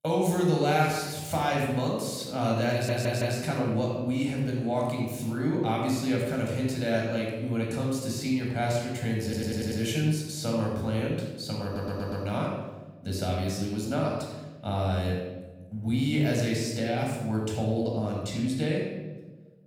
over the last 5 months uh, that is kind of what we have been walking through obviously i've kind of hinted at like when it comes to senior pastor transitions some are planned some are not this obviously was not uh, we as a staff were told on tuesday